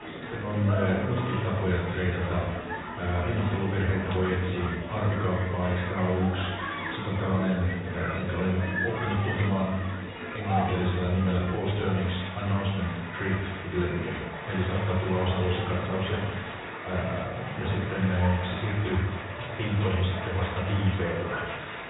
Sitten on muitakin tapoja treidata. Hinnotteluvirheitä voi etsiä, arpikauppaa, eikö tämä ole yksi. Sitten on tällainen, minkä olen oppinut tuntemaan englanninkielisellä nimellä, Post Earnings Announcement Drift-ilmiö. Eli saattaa tulla osa ja ja sitten se siirtyy hintoihin sitten vasta viiveellä.